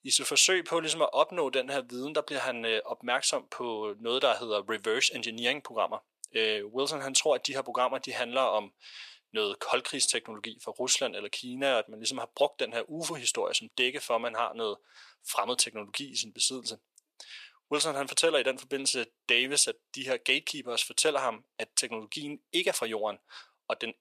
I så forsøg på ligesom at opnå den her viden, der bliver han opmærksom på noget, der hedder reverse engineering-programmer. Wilson, han tror, at de her programmer de handler om noget koldkrigsteknologi fra Rusland eller Kina, og at man ligesom har brugt den her UFO-historie som dække for, at man har noget fremmed teknologi i sin besiddelse. Wilson han fortæller i den forbindelse Davis at de her gatekeepers fortæller ham at teknologien ikke er fra jorden og at den